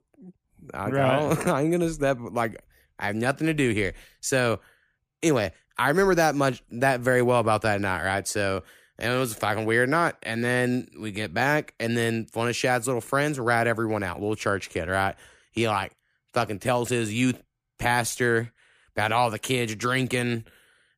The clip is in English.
I right. don't I ain't gonna step like I have nothing to do here. So anyway, I remember that much that very well about that night, right? So and it was a fucking weird night. And then we get back and then one of Shad's little friends rat everyone out, little church kid, right? He like fucking tells his youth pastor Got all the kids drinking,